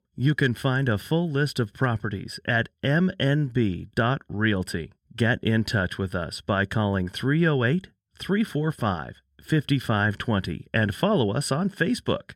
You can find a full list of properties at MNB.realty. Get in touch with us by calling 308 345 5520 and follow us on Facebook.